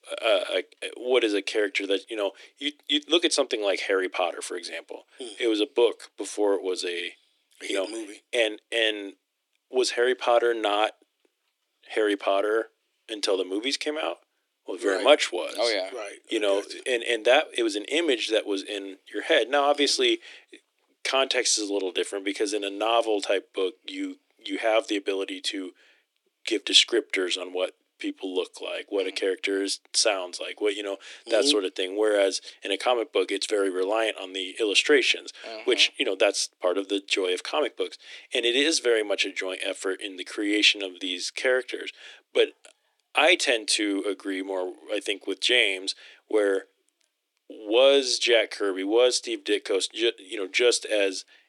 uh, a, a, what is a character that you know you you look at something like harry potter for example mm. it was a book before it was a, a you know movie and and was harry potter not harry potter until the movies came out well it very right. much was oh yeah right you okay. know and and that it was an image that was in your head now obviously mm-hmm. context is a little different because in a novel type book you you have the ability to give descriptors on what People look like what Mm. a character sounds like, what you know, that Mm. sort of thing. Whereas in a comic book, it's very reliant on the illustrations, Mm -hmm. which you know that's part of the joy of comic books, and it is very much a joint effort in the creation of these characters. But I tend to agree more, I think, with James, where was Jack Kirby, was Steve Ditko, you know, just as